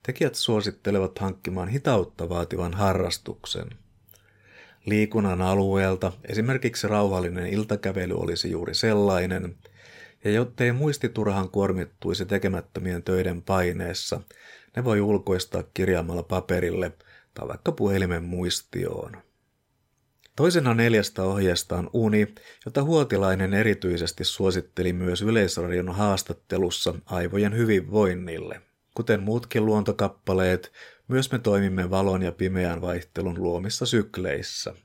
tekijät suosittelevat hankkimaan hitautta vaativan harrastuksen. Liikunnan alueelta esimerkiksi rauhallinen iltakävely olisi juuri sellainen, ja jottei muistiturhan kuormittuisi tekemättömien töiden paineessa, ne voi ulkoistaa kirjaamalla paperille tai vaikka puhelimen muistioon. Toisena neljästä ohjeesta on uni, jota Huotilainen erityisesti suositteli myös yleisradion haastattelussa aivojen hyvinvoinnille. Kuten muutkin luontokappaleet, myös me toimimme valon ja pimeän vaihtelun luomissa sykleissä.